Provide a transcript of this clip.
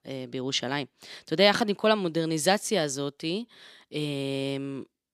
בירושלים. אתה יודע, יחד עם כל המודרניזציה הזאת,